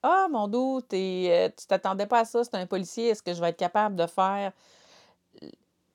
oh, mon doute, euh, tu t'attendais pas à ça, c'est un policier, est-ce que je vais être capable de faire